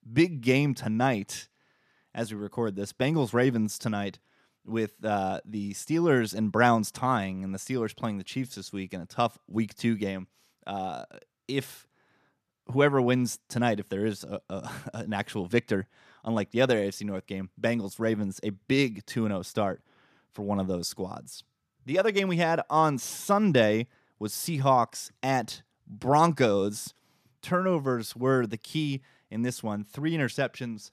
big game tonight as we record this, Bengals Ravens tonight with uh, the Steelers and Browns tying, and the Steelers playing the Chiefs this week in a tough week two game. Uh, if whoever wins tonight, if there is a, a, an actual victor, unlike the other AFC North game, Bengals Ravens, a big 2 0 start for one of those squads. The other game we had on Sunday was Seahawks at Broncos. Turnovers were the key in this one, three interceptions.